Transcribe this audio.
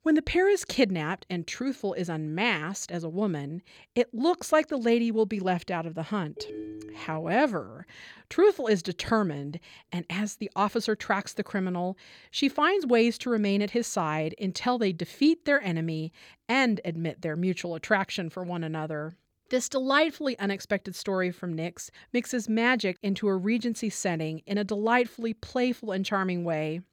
When the pair is kidnapped and Truthful is unmasked as a woman, it looks like the lady will be left out of the hunt. However, Truthful is determined, and as the officer tracks the criminal, she finds ways to remain at his side until they defeat their enemy and admit their mutual attraction for one another. This delightfully unexpected story from Nix mixes magic into a regency setting in a delightfully playful and charming way.